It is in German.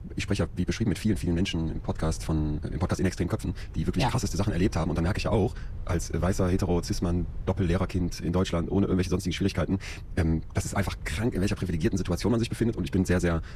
Ich spreche ja, wie beschrieben, mit vielen, vielen Menschen im Podcast von, äh, im Podcast in extremen Köpfen, die wirklich ja. krasseste Sachen erlebt haben. Und dann merke ich ja auch, als weißer, hetero, mann Doppellehrerkind in Deutschland, ohne irgendwelche sonstigen Schwierigkeiten, ähm, das ist einfach krank, in welcher privilegierten Situation man sich befindet. Und ich bin sehr, sehr